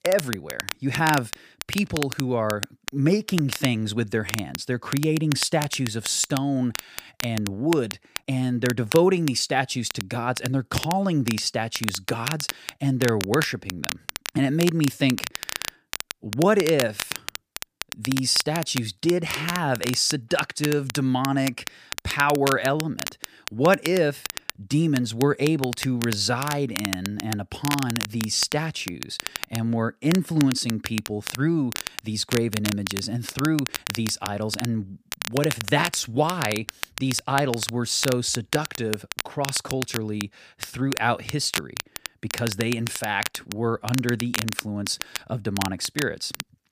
everywhere. You have people who are making things with their hands, they're creating statues of stone and wood, and they're devoting these statues to gods, and they're calling these statues gods, and they're worshiping them. And it made me think what if these statues did have a seductive demonic power element? What if demons were able to reside in and upon these statues and were influencing people through these graven images and through these idols? And what if that's why these idols were so seductive cross culturally throughout history? Because they, in fact, were under the influence of demonic spirits.